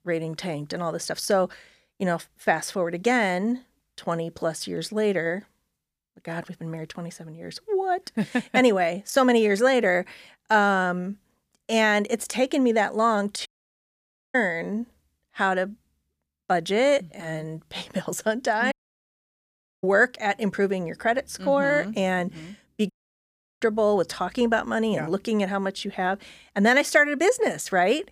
rating tanked and all this stuff so you know fast forward again 20 plus years later oh my god we've been married 27 years what anyway so many years later um, and it's taken me that long to learn how to budget and pay bills on time mm-hmm. work at improving your credit score mm-hmm. and mm-hmm. becoming comfortable with talking about money and yeah. looking at how much you have. And then I started a business, right?